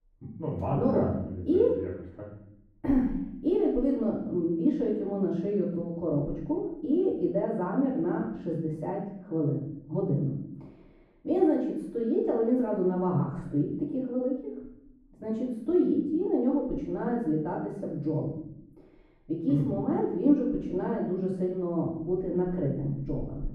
Ну, матка, ну, вот. мені здається, і... якось так. І, відповідно, вішають йому на шию ту коробочку, і йде замір на 60 хвилин годину. Він, значить, стоїть, але він зразу на вагах стоїть таких великих. Значить, стоїть і на нього починають злітатися бджоли. В якийсь момент він вже починає дуже сильно бути накритим бджолами.